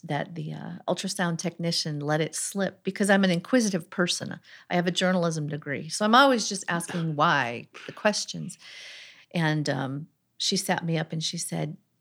that the uh, ultrasound technician let it slip because I'm an inquisitive person. I have a journalism degree. So I'm always just asking why the questions. And um, she sat me up and she said,